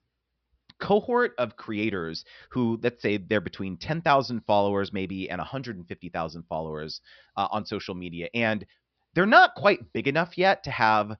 Cohort of creators who, let's say, they're between 10,000 followers, maybe, and 150,000 followers uh, on social media. And they're not quite big enough yet to have